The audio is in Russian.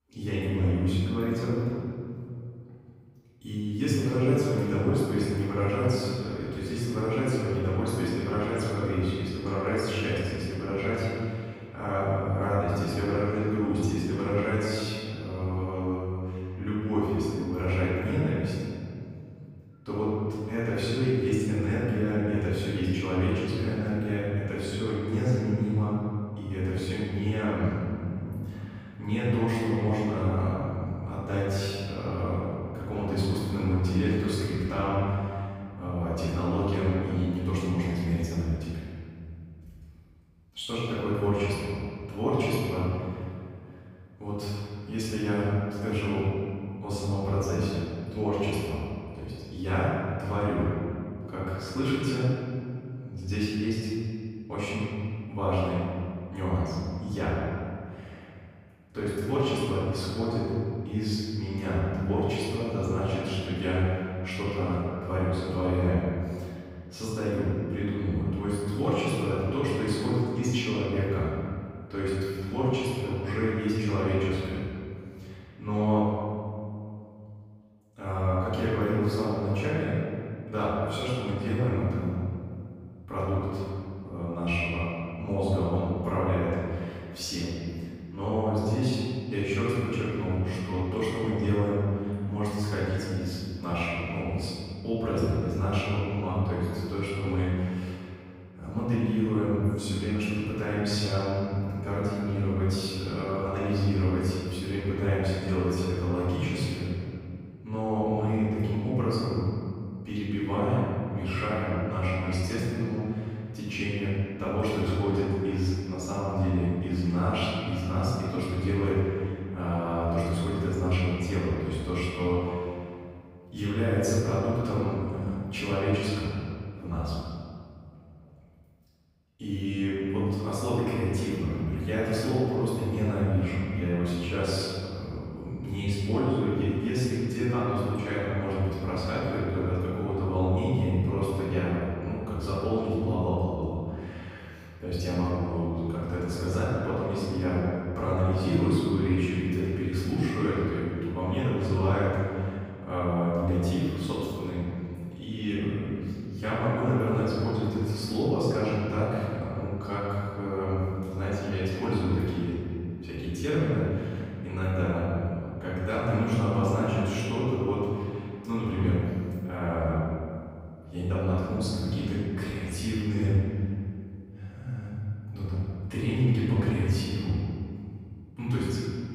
я не боюсь говорить об этом. И если выражать свое недовольство, если не выражать то есть если выражать свое недовольство, если выражать свою агрессию, если выражать счастье, если выражать э, радость, если выражать грусть, если выражать э, любовь, если выражать ненависть, то вот это все есть энергия, это все есть человеческая энергия, это все незаменимо и это все не, не то, что можно отдать какому-то искусственному интеллекту, скриптам, технологиям, и не то, что можно измерить аналитикой. Что же такое творчество? Творчество, вот если я скажу о самом процессе, творчество, то есть я творю, как слышите, здесь есть очень важный нюанс. Я. То есть творчество исходит из меня. Творчество — это значит, что я что-то творю, сотворяю, создаю, придумываю. То есть творчество — это то, что исходит из человека. То есть в творчестве уже есть человеческое. Но, как я говорил в самом начале, да, все, что мы делаем, это продукт нашего мозга он управляет всем. Но здесь я еще раз подчеркну, что то, что мы делаем, может исходить из нашего, ну, из образно, из нашего ума. То есть то, что мы моделируем, все время что-то пытаемся координировать, анализировать и все время пытаемся делать это логически, но мы таким образом перебиваем, мешаем нашему естественному течению того, что исходит из на самом деле из наш из нас и то, что делает то, что исходит из нашего тела, то есть то, что является продуктом человеческого в нас. И вот о слове креатив, например, я это слово просто ненавижу, я его сейчас не использую. Если где-то оно случайно может быть проскакивает, то это от какого-то волнения и просто я вот ну как заполнить бла-бла-бла-бла. То есть я могу как-то это сказать, но потом, если я проанализирую свою речь или где-то переслушаю это, то, то во мне это вызывает э, негатив собственный. И я могу, наверное, использовать это слово, скажем так, ну, как, э, знаете, я использую такие всякие термины иногда, когда мне нужно обозначить что-то, вот, ну, например, э, я недавно наткнулся на какие-то креативные ну, там, да. тренинги по креативу. Ну, то